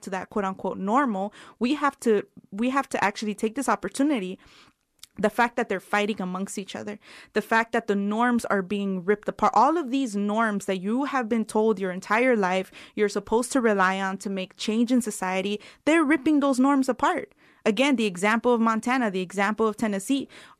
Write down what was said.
to that quote unquote normal. We have to we have to actually take this opportunity. the fact that they're fighting amongst each other. the fact that the norms are being ripped apart, all of these norms that you have been told your entire life you're supposed to rely on to make change in society, they're ripping those norms apart again the example of montana the example of tennessee